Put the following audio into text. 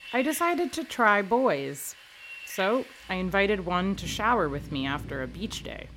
i decided to try boys so i invited one to shower with me after a beach day